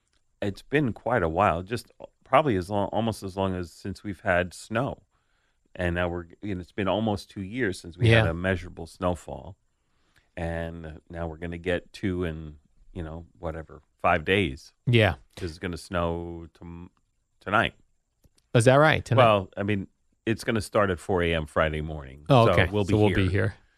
it's been quite a while. Just probably as long, almost as long as since we've had snow, and now we're. You know, it's been almost two years since we yeah. had a measurable snowfall, and now we're going to get two in, you know whatever five days. Yeah, it's going to snow tonight. Is that right? Tonight? Well, I mean, it's going to start at 4 a.m. Friday morning. Oh, so okay. We'll be so here. we'll be here.